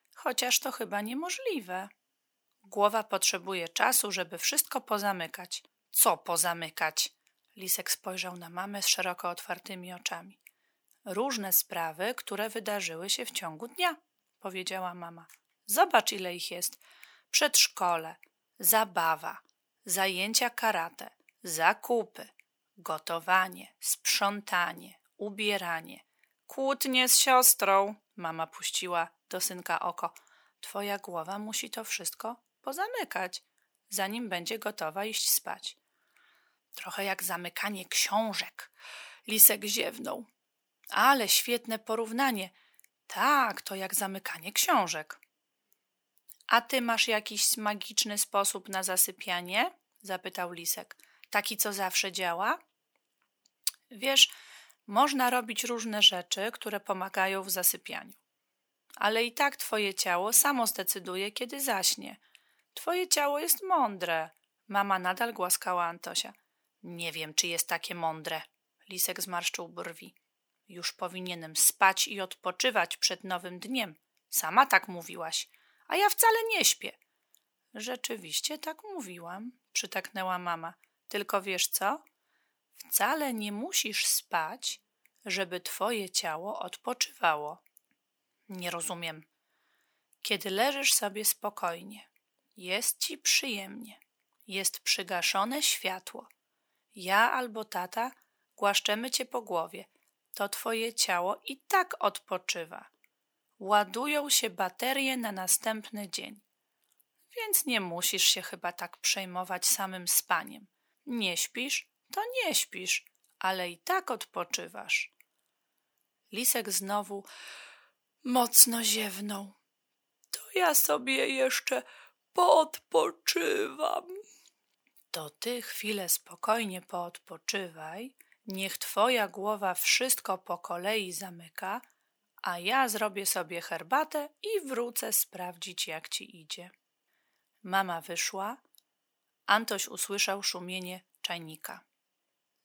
chociaż to chyba niemożliwe. Głowa potrzebuje czasu, żeby wszystko pozamykać. Co pozamykać? Lisek spojrzał na mamę z szeroko otwartymi oczami. Różne sprawy, które wydarzyły się w ciągu dnia, powiedziała mama. Zobacz ile ich jest przedszkole, zabawa, zajęcia karate, zakupy, gotowanie, sprzątanie, ubieranie, kłótnie z siostrą, mama puściła do synka oko. Twoja głowa musi to wszystko pozamykać, zanim będzie gotowa iść spać. Trochę jak zamykanie książek, lisek ziewnął. Ale świetne porównanie. Tak, to jak zamykanie książek. A ty masz jakiś magiczny sposób na zasypianie? zapytał lisek. Taki, co zawsze działa? Wiesz, można robić różne rzeczy, które pomagają w zasypianiu. Ale i tak Twoje ciało samo zdecyduje, kiedy zaśnie. Twoje ciało jest mądre. Mama nadal głaskała Antosia. Nie wiem, czy jest takie mądre, Lisek zmarszczył brwi. Już powinienem spać i odpoczywać przed nowym dniem. Sama tak mówiłaś, a ja wcale nie śpię. Rzeczywiście tak mówiłam, przytaknęła mama. Tylko wiesz co? Wcale nie musisz spać, żeby twoje ciało odpoczywało. Nie rozumiem. Kiedy leżysz sobie spokojnie, jest ci przyjemnie. Jest przygaszone światło. Ja albo tata głaszczemy cię po głowie. To twoje ciało i tak odpoczywa. Ładują się baterie na następny dzień. Więc nie musisz się chyba tak przejmować samym spaniem. Nie śpisz, to nie śpisz, ale i tak odpoczywasz. Lisek znowu mocno ziewnął. To ja sobie jeszcze podpoczywam. Do ty chwilę spokojnie poodpoczywaj, niech twoja głowa wszystko po kolei zamyka, a ja zrobię sobie herbatę i wrócę sprawdzić jak ci idzie. Mama wyszła. Antoś usłyszał szumienie czajnika.